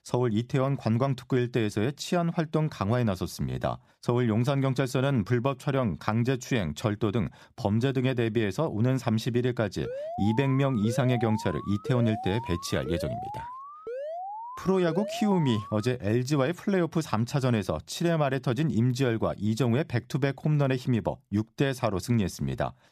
서울 이태원 관광특구 일대에서의 치안 활동 강화에 나섰습니다. 서울 용산경찰서는 불법 촬영, 강제 추행, 절도 등 범죄 등대비서 오는 일까지명 이상의 경찰을 이태원 일대에 배치할 예정입니다. 프로야구 키움이 어제 LG와의 플레이오프 3차전에서 7회 말에 터진 임지열과 이정우의 백투백 홈런에 힘입어 6대4로 승리했습니다.